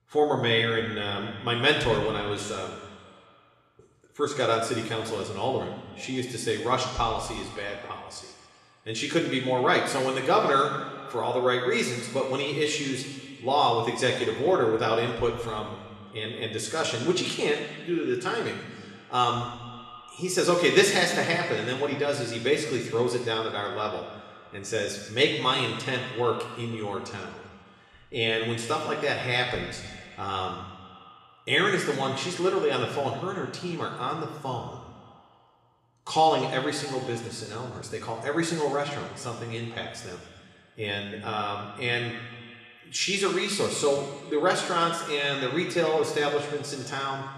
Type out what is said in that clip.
former mayor and uh, my mentor when i was um, first got on city council as an alderman, she used to say rushed policy is bad policy. and she couldn't be more right. so when the governor, for all the right reasons, but when he issues law with executive order without input from and, and discussion, which he can't do to the timing, um, he says, okay, this has to happen. and then what he does is he basically throws it down at our level. And says, "Make my intent work in your town." And when stuff like that happens, Erin um, is the one. She's literally on the phone. Her and her team are on the phone, calling every single business in Elmhurst. They call every single restaurant when something impacts them, and um, and she's a resource. So the restaurants and the retail establishments in town